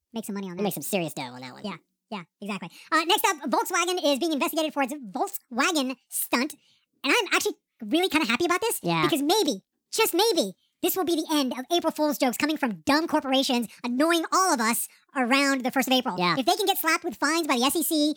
make some money on that. We make some serious dough on that one. Yeah. Yeah, exactly. Uh. Next up, Volkswagen is being investigated for its Volkswagen stunt. And I'm actually really kind of happy about this. Yeah. Because maybe, just maybe- this will be the end of April Fool's jokes coming from dumb corporations annoying all of us around the first of April. Yeah. If they can get slapped with fines by the SEC,